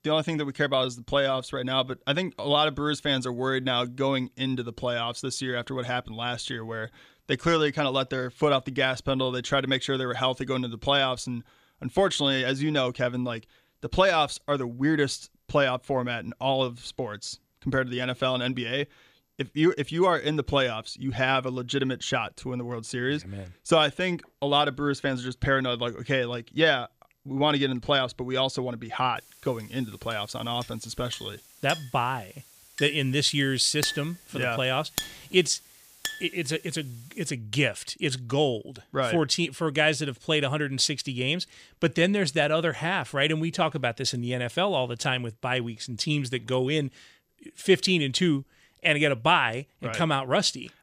the only thing that we care about is the playoffs right now, but I think a lot of Brewers fans are worried now going into the playoffs this year after what happened last year where they clearly kind of let their foot off the gas pedal. They tried to make sure they were healthy going into the playoffs and unfortunately, as you know, Kevin, like the playoffs are the weirdest playoff format in all of sports compared to the NFL and NBA. If you if you are in the playoffs, you have a legitimate shot to win the World Series. Amen. So I think a lot of Brewers fans are just paranoid like okay, like yeah, we want to get in the playoffs but we also want to be hot going into the playoffs on offense especially that buy that in this year's system for yeah. the playoffs it's it's a it's a it's a gift it's gold right. for te- for guys that have played 160 games but then there's that other half right and we talk about this in the NFL all the time with bye weeks and teams that go in 15 and 2 and get a buy and right. come out rusty.